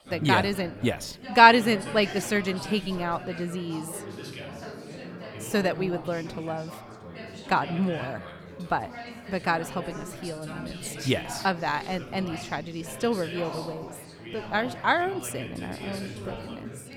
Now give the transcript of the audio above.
that God yeah. isn't yes God isn't like the surgeon taking out the disease so that we would learn to love God more but but God is helping us heal in the midst yes. of that and and these tragedies still reveal the ways. The, our, our own sin and our own brokenness